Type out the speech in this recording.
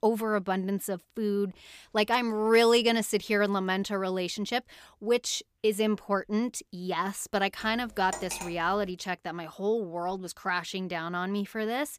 overabundance of food. Like, I I'm really going to sit here and lament a relationship, which is important, yes, but I kind of got this reality check that my whole world was crashing down on me for this.